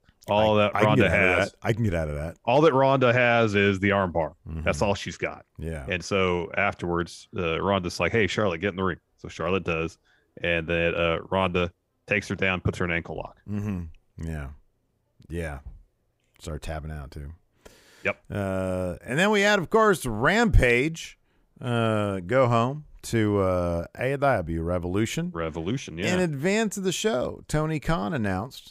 all I, that Ronda I has. That. I can get out of that. All that Ronda has is the arm bar. Mm-hmm. That's all she's got. Yeah. And so afterwards, uh, Ronda's like, hey, Charlotte, get in the ring. So Charlotte does. And then uh, Ronda takes her down, puts her in ankle lock. Mm-hmm. Yeah. Yeah. Start tapping out, too. Yep. Uh, and then we had, of course, Rampage uh, go home to uh, AW Revolution. Revolution. Yeah. In advance of the show, Tony Khan announced.